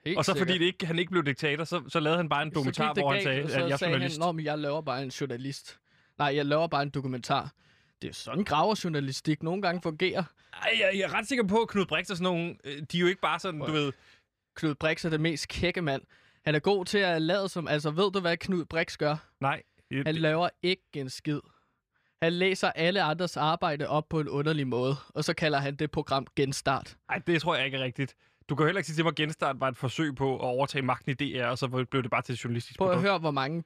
Helt og så fordi det ikke, han ikke blev diktator, så, så, lavede han bare en jeg dokumentar, gav, hvor han sagde, at, at jeg er Så jeg laver bare en journalist. Nej, jeg laver bare en dokumentar. Det er sådan, sådan. graver journalistik nogle gange fungerer. Ej, jeg, er ret sikker på, at Knud Brix og sådan nogle, de er jo ikke bare sådan, Får du jeg. ved... Knud Brix er det mest kække mand. Han er god til at lade som... Altså, ved du, hvad Knud Brix gør? Nej. Det, det... Han laver ikke en skid. Han læser alle andres arbejde op på en underlig måde, og så kalder han det program Genstart. Nej, det tror jeg ikke er rigtigt. Du kan heller ikke sige, at genstart var et forsøg på at overtage magten i DR, og så blev det bare til et journalistisk program. Prøv at produkt. høre, hvor mange,